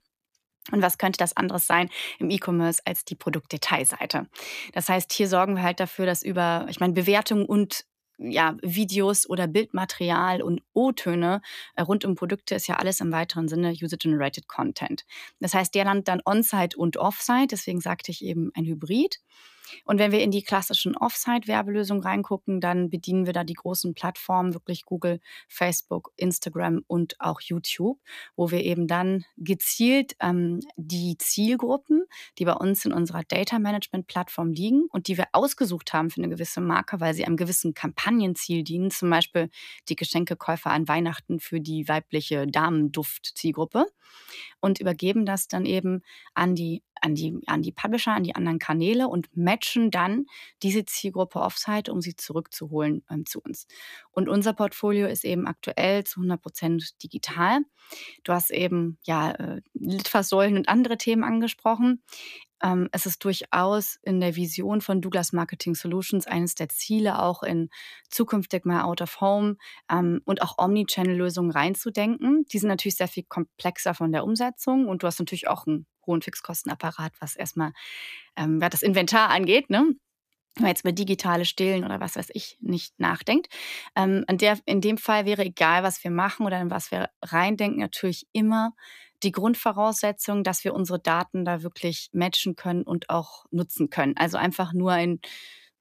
Und was könnte das anderes sein im E-Commerce als die Produktdetailseite? Das heißt, hier sorgen wir halt dafür, dass über, ich meine, Bewertung und ja, Videos oder Bildmaterial und O-Töne rund um Produkte ist ja alles im weiteren Sinne User-Generated Content. Das heißt, der landet dann On-Site und Off-Site, deswegen sagte ich eben ein Hybrid. Und wenn wir in die klassischen Offside-Werbelösungen reingucken, dann bedienen wir da die großen Plattformen, wirklich Google, Facebook, Instagram und auch YouTube, wo wir eben dann gezielt ähm, die Zielgruppen, die bei uns in unserer Data Management-Plattform liegen und die wir ausgesucht haben für eine gewisse Marke, weil sie einem gewissen Kampagnenziel dienen, zum Beispiel die Geschenkekäufer an Weihnachten für die weibliche Damenduft-Zielgruppe und übergeben das dann eben an die, an, die, an die Publisher, an die anderen Kanäle und matchen dann diese Zielgruppe Offsite, um sie zurückzuholen ähm, zu uns. Und unser Portfolio ist eben aktuell zu 100% digital. Du hast eben ja, Litfaßsäulen und andere Themen angesprochen. Ähm, es ist durchaus in der Vision von Douglas Marketing Solutions eines der Ziele, auch in zukünftig mal Out of Home ähm, und auch Omnichannel-Lösungen reinzudenken. Die sind natürlich sehr viel komplexer von der Umsetzung. Und du hast natürlich auch einen hohen Fixkostenapparat, was erstmal ähm, was das Inventar angeht, ne? Wenn man jetzt über digitale Stillen oder was weiß ich nicht nachdenkt. Ähm, an der, in dem Fall wäre, egal was wir machen oder in was wir reindenken, natürlich immer die Grundvoraussetzung, dass wir unsere Daten da wirklich matchen können und auch nutzen können. Also einfach nur ein,